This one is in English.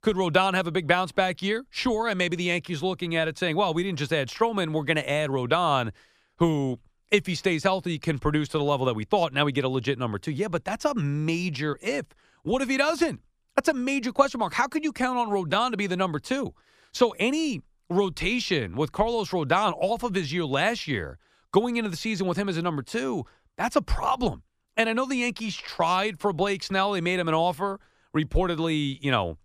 could Rodon have a big bounce back year? Sure. And maybe the Yankees looking at it saying, well, we didn't just add Strowman. We're going to add Rodon, who, if he stays healthy, can produce to the level that we thought. Now we get a legit number two. Yeah, but that's a major if. What if he doesn't? That's a major question mark. How could you count on Rodon to be the number two? So, any rotation with Carlos Rodon off of his year last year, going into the season with him as a number two, that's a problem. And I know the Yankees tried for Blake Snell, they made him an offer, reportedly, you know, uh